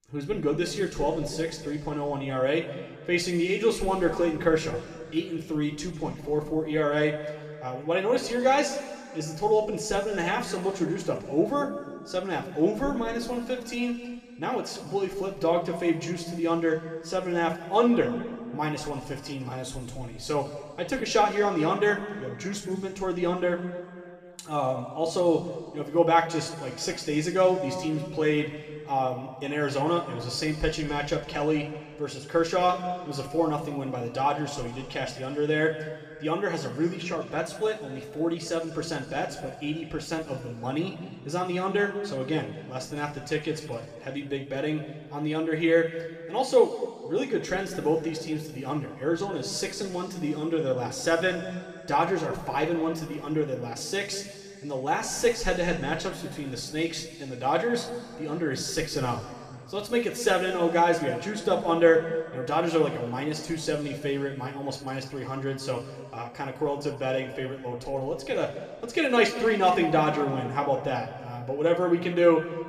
who's been good this year, 12 and 6, 3.01 ERA, facing the ageless wonder Clayton Kershaw, 8 and 3, 2.44 ERA. Uh, what I notice here, guys, is the total open seven and a half. Some books reduced up over seven and a half, over minus 115. Now it's completely flipped, dog to fave, juice to the under, seven and a half under minus 115, minus 120. So I took a shot here on the under. We have juice movement toward the under. Um, also, you know, if you go back just like six days ago, these teams played um, in Arizona. It was the same pitching matchup, Kelly versus Kershaw. It was a four nothing win by the Dodgers. So you did cash the under there. The under has a really sharp bet split—only 47% bets, but 80% of the money is on the under. So again, less than half the tickets, but heavy big betting on the under here. And also, really good trends to both these teams to the under. Arizona is six and one to the under their last seven. Dodgers are five and one to the under their last six and the last six head-to-head matchups between the snakes and the Dodgers the under is six and0 oh. so let's make it seven and0 oh guys we got juiced up under you know Dodgers are like a minus 270 favorite my almost minus 300 so uh, kind of correlative betting favorite low total let's get a let's get a nice three nothing Dodger win how about that uh, but whatever we can do